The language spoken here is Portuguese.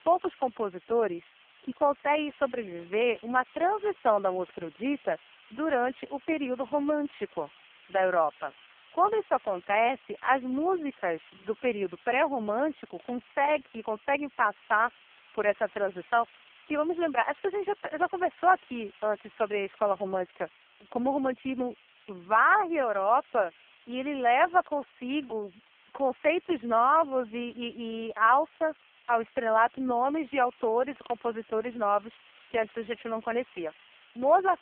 poucos compositores que consegue sobreviver uma transição da música erudita durante o período romântico da Europa. Quando isso acontece, as músicas do período pré-romântico conseguem, conseguem passar por essa transição. Que, vamos lembrar, acho que a gente já, já conversou aqui antes sobre a escola romântica como o romantismo varre a Europa. E ele leva consigo conceitos novos e, e, e alça ao estrelato nomes de autores e compositores novos que antes a gente não conhecia. Mozart